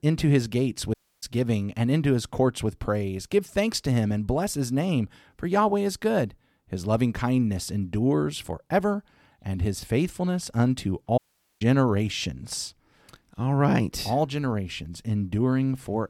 into his gates with thanksgiving and into his courts with praise. Give thanks to him and bless his name, for Yahweh is good. His loving kindness endures forever. And his faithfulness unto all generations. All right. All generations, enduring